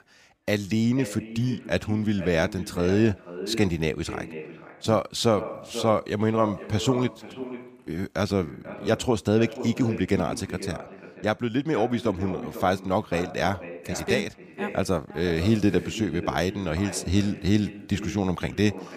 alene fordi, at hun ville være den tredje skandinavisk ræk. Så, så, så, jeg må indrømme personligt, øh, altså, jeg tror stadigvæk ikke, at hun bliver generalsekretær. Jeg er blevet lidt mere overbevist om, hun faktisk nok reelt er kandidat. Spil, ja. Altså øh, hele det der besøg ved Biden og hele, hele, hele diskussionen omkring det.